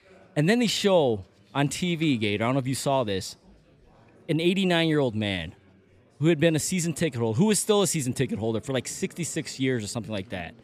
And then they show on TV, Gator, I don't know if you saw this, an 89 year old man. Who had been a season ticket holder, who was still a season ticket holder for like 66 years or something like that,